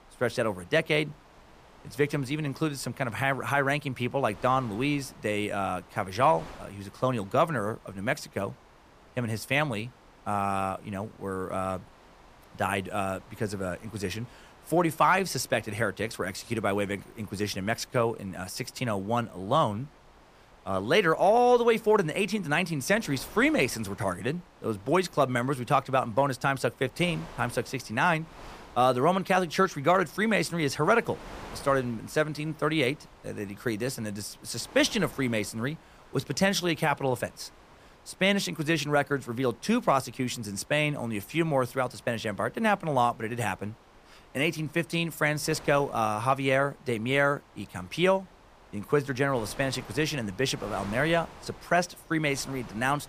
stretched out over a decade its victims even included some kind of high, high-ranking people like don luis de uh, cavajal uh, he was a colonial governor of new mexico him and his family uh, you know were uh, Died uh, because of an uh, inquisition. Forty-five suspected heretics were executed by way of inquisition in Mexico in uh, 1601 alone. Uh, later, all the way forward in the 18th and 19th centuries, Freemasons were targeted. Those boys club members we talked about in Bonus Time Suck 15, Time Suck 69. Uh, the Roman Catholic Church regarded Freemasonry as heretical. It started in 1738. Uh, they decreed this, and the dis- suspicion of Freemasonry was potentially a capital offense. Spanish Inquisition records revealed two prosecutions in Spain, only a few more throughout the Spanish Empire. It didn't happen a lot, but it did happen. In 1815, Francisco uh, Javier de Mier y Campillo, the Inquisitor General of the Spanish Inquisition and the Bishop of Almeria, suppressed Freemasonry,